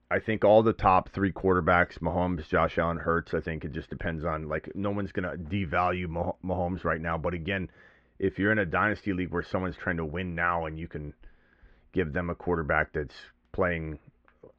I think all the top three quarterbacks, Mahomes, Josh Allen, Hurts, I think it just depends on, like, no one's going to devalue Mahomes right now. But, again, if you're in a dynasty league where someone's trying to win now and you can give them a quarterback that's playing,